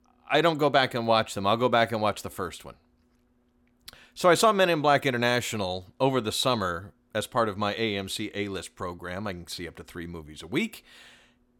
I don't go back and watch them. I'll go back and watch the first one so i saw men in black international over the summer as part of my amc a-list program i can see up to three movies a week